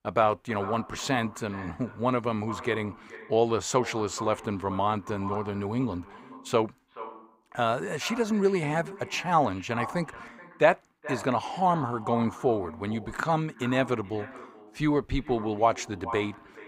about, you know, one percent, and one of them who's getting all the socialists left in Vermont and northern New England. So. Uh, she doesn't really have a challenge, and I think that is going to harm her going forward. When you become inevitable, fewer people will watch the debate,